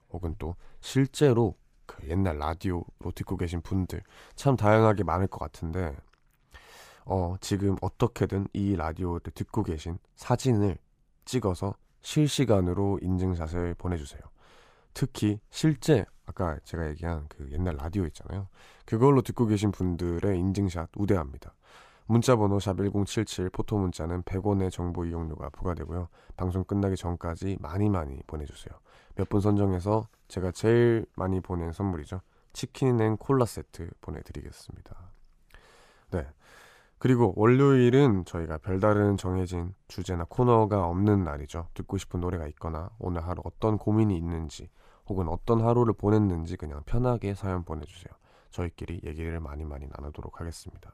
혹은 또 실제로 그 옛날 라디오로 듣고 계신 분들, 참 다양하게 많을 것 같은데, 어, 지금 어떻게든 이 라디오를 듣고 계신 사진을 찍어서 실시간으로 인증샷을 보내주세요. 특히 실제, 아까 제가 얘기한 그 옛날 라디오 있잖아요. 그걸로 듣고 계신 분들의 인증샷 우대합니다. 문자번호 샵1077 포토문자는 100원의 정보 이용료가 부과되고요. 방송 끝나기 전까지 많이 많이 보내주세요. 몇분 선정해서 제가 제일 많이 보낸 선물이죠. 치킨 앤 콜라 세트 보내드리겠습니다. 네. 그리고 월요일은 저희가 별다른 정해진 주제나 코너가 없는 날이죠. 듣고 싶은 노래가 있거나 오늘 하루 어떤 고민이 있는지 혹은 어떤 하루를 보냈는지 그냥 편하게 사연 보내주세요. 저희끼리 얘기를 많이 많이 나누도록 하겠습니다.